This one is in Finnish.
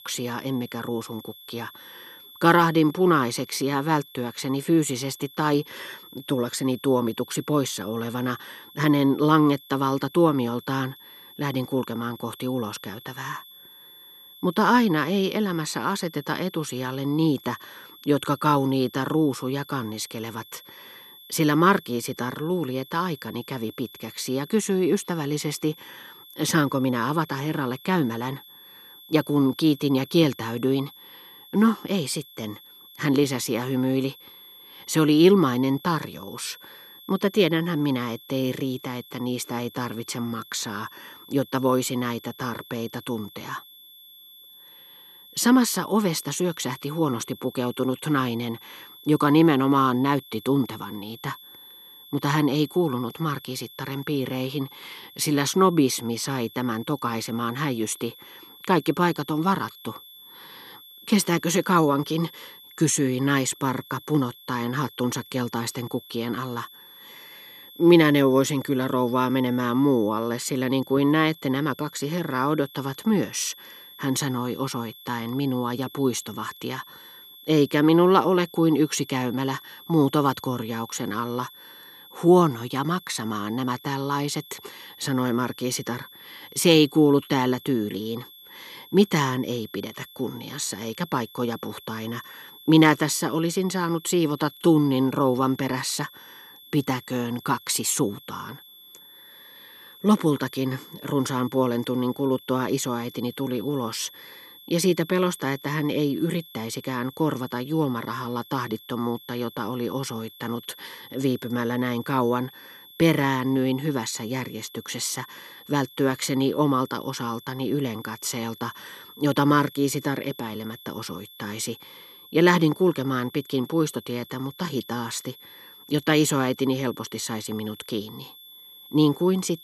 emmekä ruusun kukkia. Karahdin punaiseksi ja välttyäkseni fyysisesti tai tullakseni tuomituksi poissa olevana hänen langettavalta tuomioltaan lähdin kulkemaan kohti uloskäytävää. Mutta aina ei elämässä aseteta etusijalle niitä, jotka kauniita ruusuja kanniskelevat, sillä markiisitar luuli, että aikani kävi pitkäksi ja kysyi ystävällisesti, saanko minä avata herralle käymälän. Ja kun kiitin ja kieltäydyin, No ei sitten, hän lisäsi ja hymyili. Se oli ilmainen tarjous, mutta tiedänhän minä, ettei riitä, että niistä ei tarvitse maksaa, jotta voisi näitä tarpeita tuntea. Samassa ovesta syöksähti huonosti pukeutunut nainen, joka nimenomaan näytti tuntevan niitä, mutta hän ei kuulunut markiisittaren piireihin, sillä snobismi sai tämän tokaisemaan häijysti. Kaikki paikat on varattu. Kestääkö se kauankin, kysyi naisparkka punottaen hattunsa keltaisten kukkien alla. Minä neuvoisin kyllä rouvaa menemään muualle, sillä niin kuin näette nämä kaksi herraa odottavat myös, hän sanoi osoittaen minua ja puistovahtia. Eikä minulla ole kuin yksi käymälä, muut ovat korjauksen alla. Huonoja maksamaan nämä tällaiset, sanoi Markiisitar. Se ei kuulu täällä tyyliin. Mitään ei pidetä kunniassa eikä paikkoja puhtaina. Minä tässä olisin saanut siivota tunnin rouvan perässä, pitäköön kaksi suutaan. Lopultakin runsaan puolen tunnin kuluttua isoäitini tuli ulos, ja siitä pelosta, että hän ei yrittäisikään korvata juomarahalla tahdittomuutta, jota oli osoittanut viipymällä näin kauan, Peräännyin hyvässä järjestyksessä välttyäkseni omalta osaltani ylenkatseelta, jota Markiisitar epäilemättä osoittaisi, ja lähdin kulkemaan pitkin puistotietä, mutta hitaasti, jotta isoäitini helposti saisi minut kiinni. Niin kuin